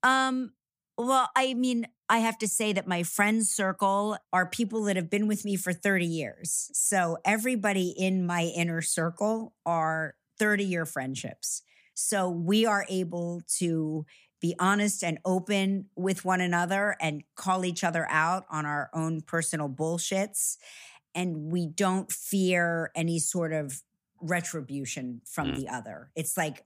Um. Well, I mean, I have to say that my friend circle are people that have been with me for 30 years. So everybody in my inner circle are 30-year friendships. So we are able to... Be honest and open with one another and call each other out on our own personal bullshits. And we don't fear any sort of retribution from mm. the other. It's like